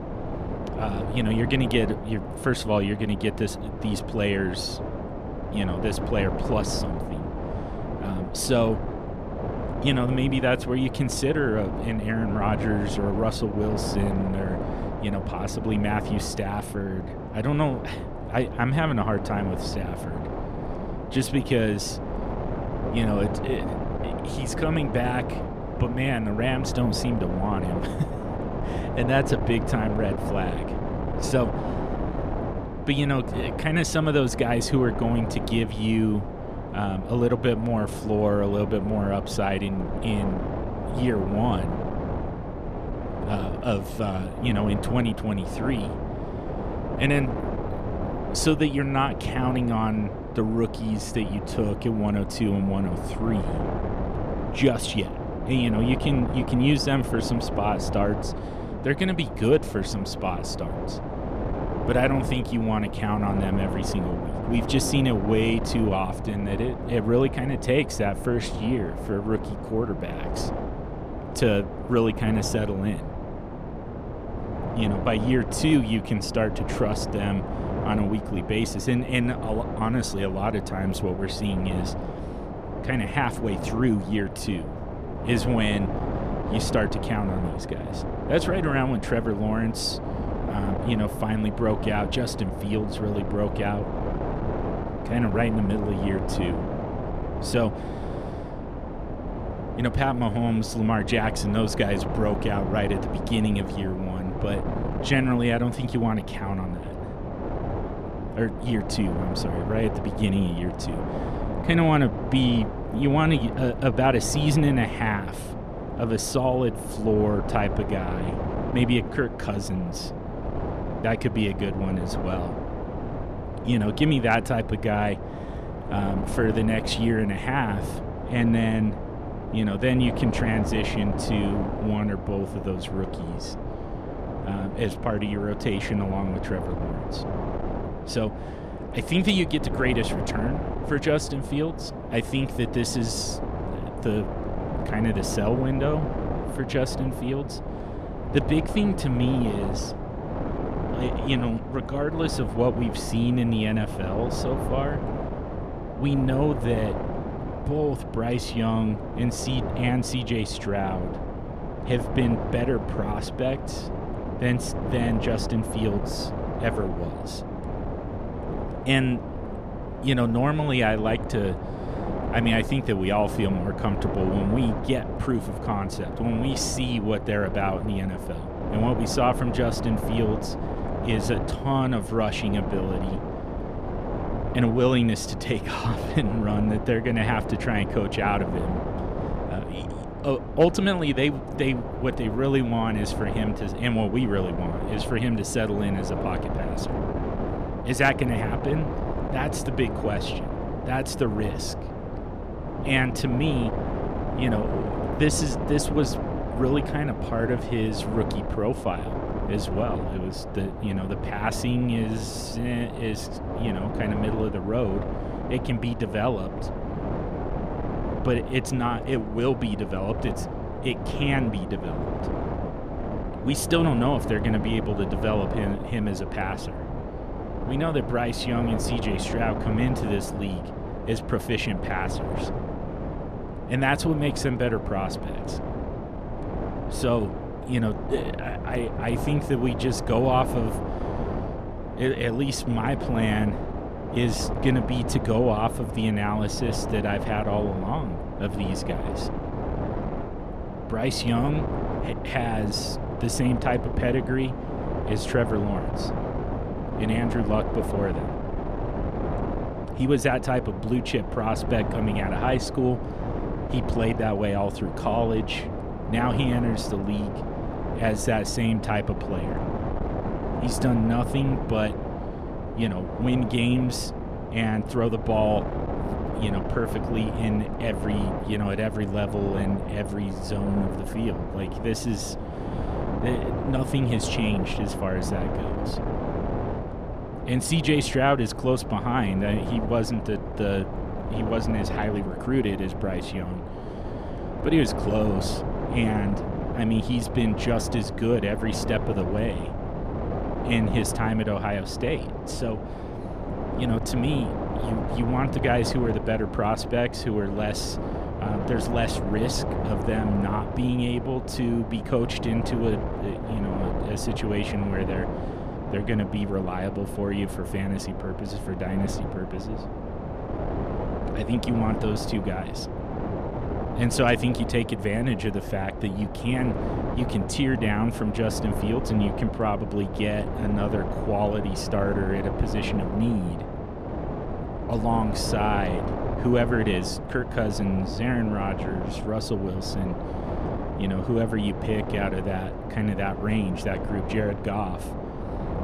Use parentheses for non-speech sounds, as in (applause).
Uh, you know you're going to get you first of all you're going to get this these players you know this player plus something um, so you know maybe that's where you consider an in a Aaron Rodgers or a Russell Wilson or you know possibly Matthew Stafford I don't know I am having a hard time with Stafford just because you know it, it, it he's coming back but man the Rams don't seem to want him (laughs) And that's a big time red flag. So, but you know, kind of some of those guys who are going to give you um, a little bit more floor, a little bit more upside in in year one uh, of uh, you know in 2023. And then so that you're not counting on the rookies that you took at 102 and 103 just yet. And, you know you can you can use them for some spot starts they're going to be good for some spot starts but i don't think you want to count on them every single week we've just seen it way too often that it, it really kind of takes that first year for rookie quarterbacks to really kind of settle in you know by year two you can start to trust them on a weekly basis and, and honestly a lot of times what we're seeing is kind of halfway through year two is when you start to count on these guys. That's right around when Trevor Lawrence, um, you know, finally broke out. Justin Fields really broke out, kind of right in the middle of year two. So, you know, Pat Mahomes, Lamar Jackson, those guys broke out right at the beginning of year one. But generally, I don't think you want to count on that. Or year two, I'm sorry, right at the beginning of year two. Kind of want to be, you want to, uh, about a season and a half of a solid floor type of guy, maybe a Kirk Cousins. That could be a good one as well. You know, give me that type of guy um, for the next year and a half. And then, you know, then you can transition to one or both of those rookies um, as part of your rotation along with Trevor Lawrence. So I think that you get the greatest return. For Justin Fields. I think that this is the, the kind of the sell window for Justin Fields. The big thing to me is, you know, regardless of what we've seen in the NFL so far, we know that both Bryce Young and CJ and C. Stroud have been better prospects than, than Justin Fields ever was. And you know normally i like to i mean i think that we all feel more comfortable when we get proof of concept when we see what they're about in the nfl and what we saw from justin fields is a ton of rushing ability and a willingness to take off and run that they're going to have to try and coach out of him uh, ultimately they they what they really want is for him to and what we really want is for him to settle in as a pocket passer is that going to happen that's the big question that's the risk and to me you know this is this was really kind of part of his rookie profile as well it was the you know the passing is is you know kind of middle of the road it can be developed but it's not it will be developed it's it can be developed we still don't know if they're going to be able to develop him, him as a passer we know that Bryce Young and C.J. Stroud come into this league as proficient passers, and that's what makes them better prospects. So, you know, I I think that we just go off of at least my plan is gonna be to go off of the analysis that I've had all along of these guys. Bryce Young ha- has the same type of pedigree as Trevor Lawrence and andrew luck before them he was that type of blue chip prospect coming out of high school he played that way all through college now he enters the league as that same type of player he's done nothing but you know win games and throw the ball you know perfectly in every you know at every level in every zone of the field like this is nothing has changed as far as that goes and C.J. Stroud is close behind. He wasn't the, the he wasn't as highly recruited as Bryce Young, but he was close. And I mean, he's been just as good every step of the way in his time at Ohio State. So, you know, to me, you you want the guys who are the better prospects who are less um, there's less risk of them not being able to be coached into a, a you know a, a situation where they're they're going to be reliable for you for fantasy purposes for dynasty purposes. I think you want those two guys. And so I think you take advantage of the fact that you can you can tear down from Justin Fields and you can probably get another quality starter at a position of need alongside whoever it is, Kirk Cousins, Aaron Rodgers, Russell Wilson, you know, whoever you pick out of that kind of that range that group, Jared Goff,